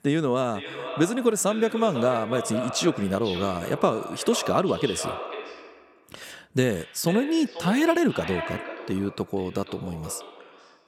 ていうのは別にこれ300万が1億になろうがやっぱ人しかあるわけですよでそれに耐えられるかどうかっていうところだと思います